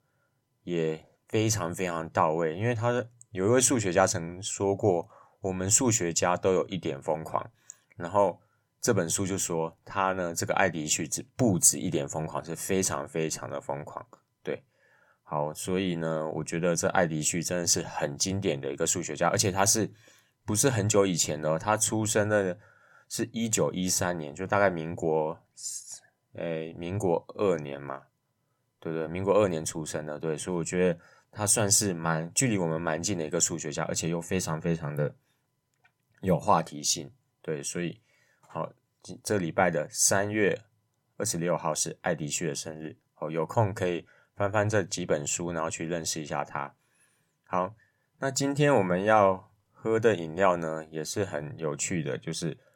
也非常非常到位，因为他的有一位数学家曾说过，我们数学家都有一点疯狂，然后这本书就说他呢，这个艾迪旭只不止一点疯狂，是非常非常的疯狂。对，好，所以呢，我觉得这艾迪旭真的是很经典的一个数学家，而且他是不是很久以前呢？他出生的是一九一三年，就大概民国，诶民国二年嘛。对对，民国二年出生的，对，所以我觉得他算是蛮距离我们蛮近的一个数学家，而且又非常非常的有话题性。对，所以好，这礼拜的三月二十六号是爱迪旭的生日，好，有空可以翻翻这几本书，然后去认识一下他。好，那今天我们要喝的饮料呢，也是很有趣的，就是